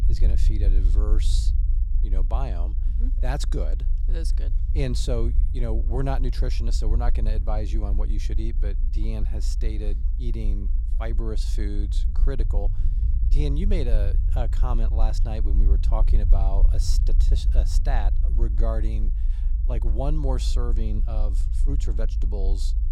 is going to feed a diverse, you know, biome. Mm-hmm. That's good. That's good. And so, you know, we're not nutritionists, so we're not going to advise you on what you should eat. But Deanne has stated eating fibrous foods mm-hmm. critical. Mm-hmm. Deanne, you made a, a comment last night when we were talking about a statistic, a stat regarding like one more serving of fruits or vegetables